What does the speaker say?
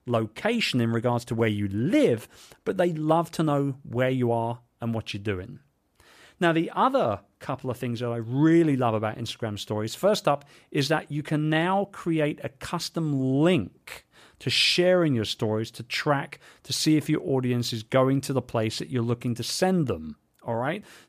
location in regards to where you live, but they love to know where you are and what you're doing. Now, the other couple of things that I really love about Instagram stories, first up, is that you can now create a custom link to sharing your stories, to track, to see if your audience is going to the place that you're looking to send them all right,